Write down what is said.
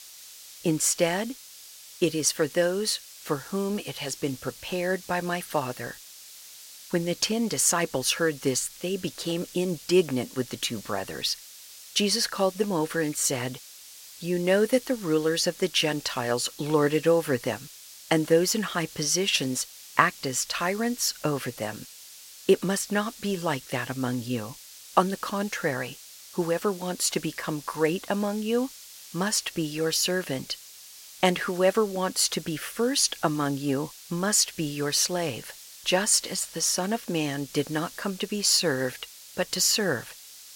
Instead, it is for those for whom it has been prepared by my Father. When the ten disciples heard this, they became indignant with the two brothers. Jesus called them over and said, You know that the rulers of the Gentiles lord it over them, and those in high positions act as tyrants over them. It must not be like that among you. On the contrary, whoever wants to become great among you must be your servant. And whoever wants to be first among you must be your slave, just as the Son of Man did not come to be served, but to serve,